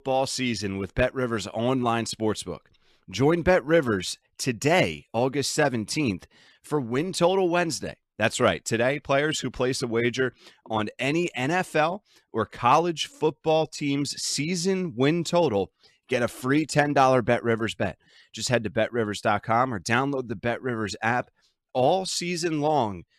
season with Bet Rivers Online Sportsbook. Join Bet Rivers today, August 17th, for Win Total Wednesday. That's right. Today, players who place a wager on any NFL or college football team's season win total get a free $10 Bet Rivers bet. Just head to betrivers.com or download the Bet Rivers app all season long